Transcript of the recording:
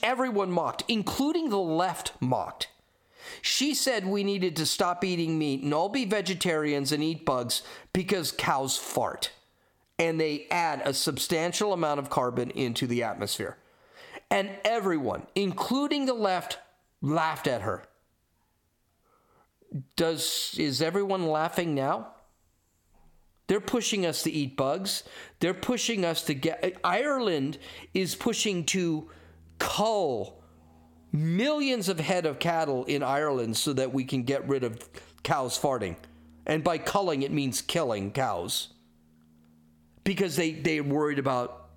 everyone mocked, including the left mocked. She said we needed to stop eating meat and all be vegetarians and eat bugs because cows fart and they add a substantial amount of carbon into the atmosphere. And everyone, including the left, laughed at her. Does is everyone laughing now? They're pushing us to eat bugs. They're pushing us to get Ireland is pushing to cull millions of head of cattle in Ireland so that we can get rid of cows farting. And by culling it means killing cows. Because they, they worried about